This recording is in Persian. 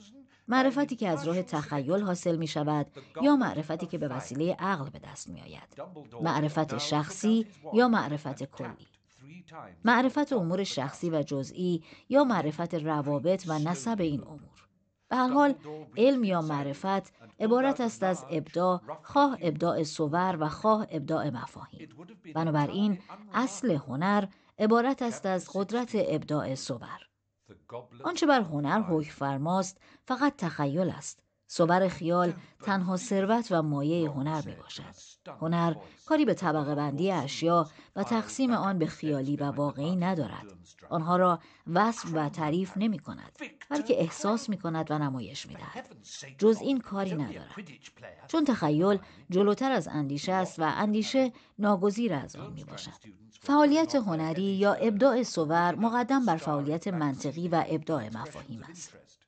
معرفتی که از راه تخیل حاصل می شود یا معرفتی که به وسیله عقل به دست می آید. معرفت شخصی یا معرفت کلی. معرفت امور شخصی و جزئی یا معرفت روابط و نسب این امور. به هر حال علم یا معرفت عبارت است از ابداع، خواه ابداع سوور و خواه ابداع مفاهیم. بنابراین اصل هنر عبارت است از قدرت ابداع سوبر. آنچه بر هنر حک فرماست فقط تخیل است. صور خیال تنها ثروت و مایه هنر می باشد. هنر کاری به طبق بندی اشیا و تقسیم آن به خیالی و واقعی ندارد. آنها را وصف و تعریف نمی کند بلکه احساس می کند و نمایش میدهد. جز این کاری ندارد. چون تخیل جلوتر از اندیشه است و اندیشه ناگزیر از آن می باشد. فعالیت هنری یا ابداع سوور مقدم بر فعالیت منطقی و ابداع مفاهیم است.